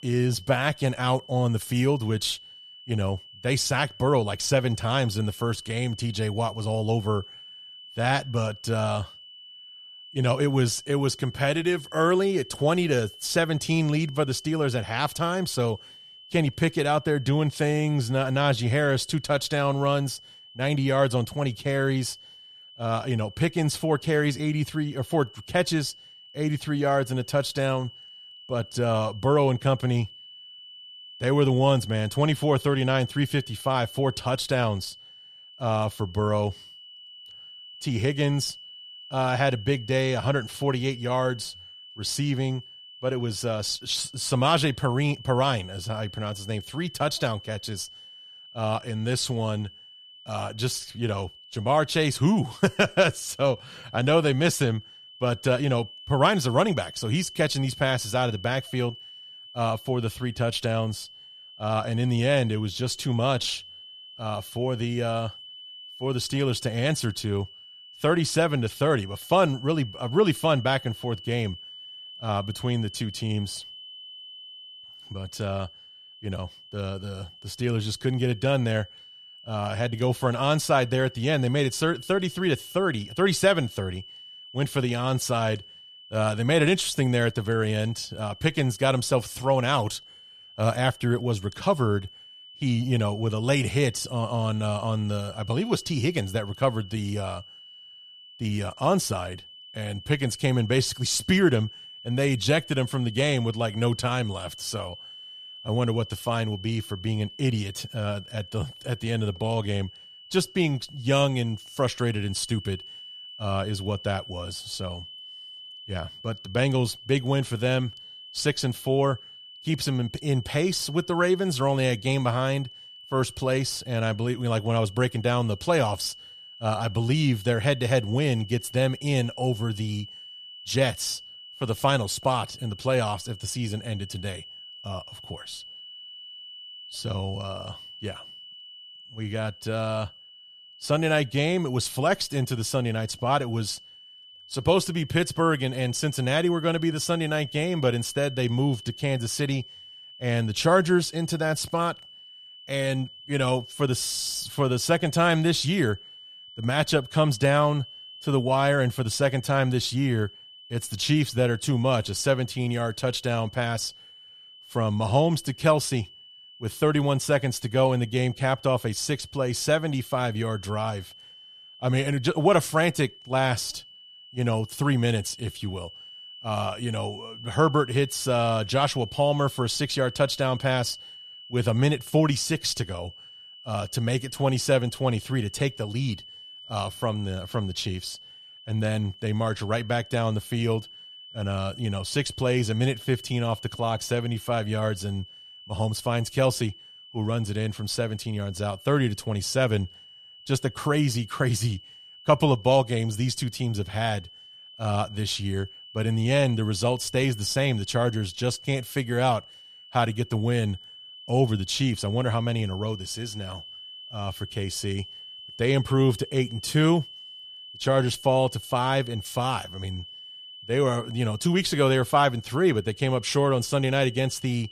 is back and out on the field, which, you know, they sacked Burrow like seven times in the first game. T.J. Watt was all over that but uh, you know it was it was competitive early at 20 to 17 lead for the Steelers at halftime so Kenny Pickett it out there doing things nah, Najee Harris two touchdown runs 90 yards on 20 carries uh, you know Pickens four carries 83 or four catches 83 yards and a touchdown but uh, Burrow and company they were the ones man 24 39 355 four touchdowns uh, for Burrow t higgins uh, had a big day 148 yards receiving but it was uh, samaje perine as how you pronounce his name three touchdown catches uh, in this one uh, just you know jamar chase who so i know they miss him but uh, you know perine is a running back so he's catching these passes out of the backfield uh, for the three touchdowns uh, and in the end it was just too much uh, for, the, uh, for the steelers to answer to 37 to 30 a fun really a really fun back and forth game uh between the two teams but uh you know the the the Steelers just couldn't get it done there uh, had to go for an onside there at the end they made it 33 to 30, 37 to 30 went for the onside uh they made it interesting there at the very end uh, Pickens got himself thrown out uh, after it was recovered he you know with a late hit on on, uh, on the I believe it was T Higgins that recovered the uh The uh, onside and Pickens came and basically speared him, and they ejected him from the game with like no time left. So, I wonder what the fine will be for being an idiot uh, at the at the end of the ball game. Just being young and frustrated and stupid uh, is what that was. So, yeah. But the Bengals' big win for them, six and four, keeps them in, in pace with the Ravens. They're only a game behind first place, and I believe like when I was breaking down the playoffs. Uh, I believe their head-to-head win gets them in over the Jets for the final spot in the playoffs. If the season ended today, uh, of course. So uh, yeah, we got uh, Sunday night game. It was flexed into the Sunday night spot. It was supposed to be Pittsburgh and, and Cincinnati were going to be the Sunday night game, but instead they moved to Kansas City and the Chargers into that spot. And you know for the for the second time this year. The matchup comes down to the wire, and for the second time this year, it's the Chiefs that are too much. A 17-yard touchdown pass from Mahomes to Kelsey with 31 seconds to go in the game, capped off a six-play, 75-yard drive. I mean, and what a frantic last, you know, three minutes, if you will. Uh, you know, Herbert hits uh, Joshua Palmer for a six-yard touchdown pass with a minute 46 to go uh, to make it 27-23 to take the lead. Uh, from the from the Chiefs, and then they march right back down the field, and uh, you know, six plays, a minute fifteen off the clock, seventy five yards, and Mahomes finds Kelsey, who runs it in from seventeen yards out, thirty to twenty seven, just a crazy, crazy couple of ball games these two teams have had uh, this year. But in the end, the result stays the same. The Chargers just can't figure out how to get the win over the Chiefs. I wonder how many in a row this is now uh, for KC. They improved to eight and two. The Chargers fall to five and five. I mean, they were, you know two weeks ago, they were five and three, but they came up short on Sunday night against the